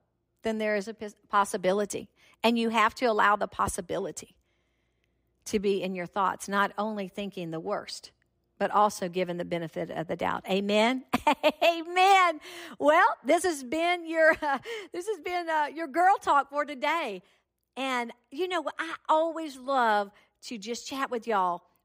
then there is a possibility and you have to allow the possibility to be in your thoughts, not only thinking the worst, but also giving the benefit of the doubt. Amen. Amen. Well, this has been your uh, this has been uh, your girl talk for today. And, you know, I always love to just chat with y'all,